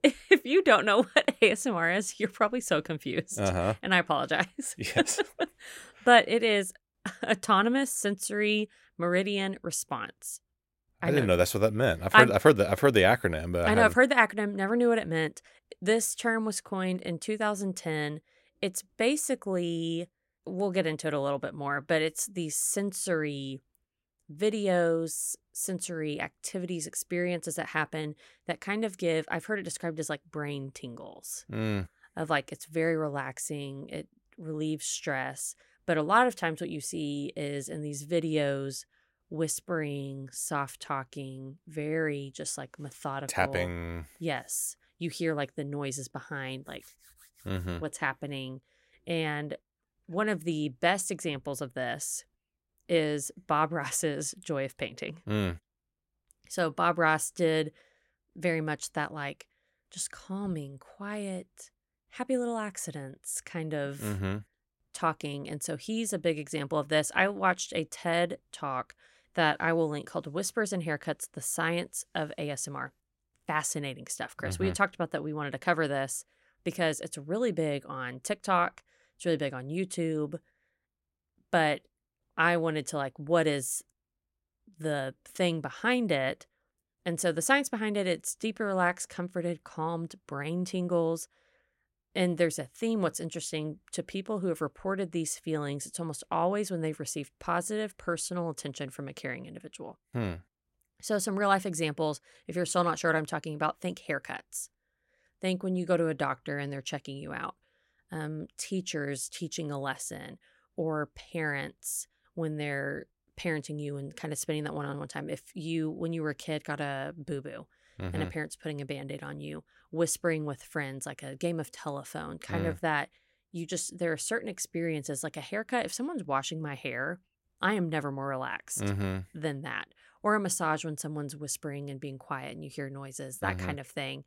if you don't know what ASMR is, you're probably so confused. Uh-huh. And I apologize. Yes. but it is autonomous sensory meridian response. I, I know. didn't know that's what that meant. I've heard, I've heard the I've heard the acronym, but I, I, I know haven't... I've heard the acronym. Never knew what it meant. This term was coined in 2010. It's basically, we'll get into it a little bit more, but it's these sensory videos, sensory activities, experiences that happen that kind of give, I've heard it described as like brain tingles mm. of like, it's very relaxing, it relieves stress. But a lot of times, what you see is in these videos, whispering, soft talking, very just like methodical tapping. Yes. You hear like the noises behind, like mm-hmm. what's happening. And one of the best examples of this is Bob Ross's Joy of Painting. Mm. So, Bob Ross did very much that, like, just calming, quiet, happy little accidents kind of mm-hmm. talking. And so, he's a big example of this. I watched a TED talk that I will link called Whispers and Haircuts The Science of ASMR. Fascinating stuff, Chris. Mm-hmm. We had talked about that. We wanted to cover this because it's really big on TikTok. It's really big on YouTube. But I wanted to like, what is the thing behind it? And so the science behind it, it's deeper relaxed, comforted, calmed, brain tingles. And there's a theme, what's interesting to people who have reported these feelings, it's almost always when they've received positive personal attention from a caring individual. Hmm. So, some real life examples, if you're still not sure what I'm talking about, think haircuts. Think when you go to a doctor and they're checking you out, um, teachers teaching a lesson, or parents when they're parenting you and kind of spending that one on one time. If you, when you were a kid, got a boo boo uh-huh. and a parent's putting a band aid on you, whispering with friends, like a game of telephone, kind uh-huh. of that you just, there are certain experiences like a haircut, if someone's washing my hair, I am never more relaxed mm-hmm. than that, or a massage when someone's whispering and being quiet and you hear noises, that mm-hmm. kind of thing.